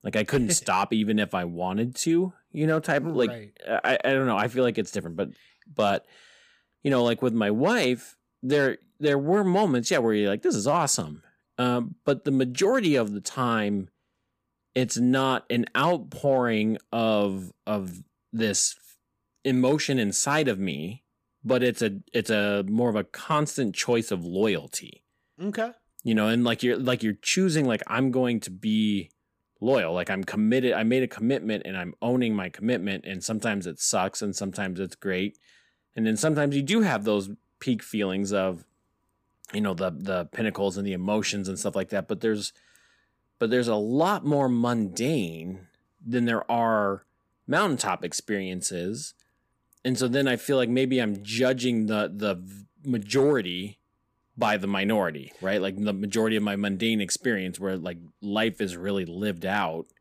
like I couldn't stop even if i wanted to you know type of like right. I, I don't know i feel like it's different but but you know like with my wife there there were moments yeah where you're like this is awesome um, but the majority of the time it's not an outpouring of of this emotion inside of me but it's a it's a more of a constant choice of loyalty okay you know and like you're like you're choosing like i'm going to be loyal like i'm committed i made a commitment and i'm owning my commitment and sometimes it sucks and sometimes it's great and then sometimes you do have those peak feelings of you know the the pinnacles and the emotions and stuff like that but there's but there's a lot more mundane than there are mountaintop experiences. And so then I feel like maybe I'm judging the, the majority by the minority, right? Like the majority of my mundane experience where like life is really lived out.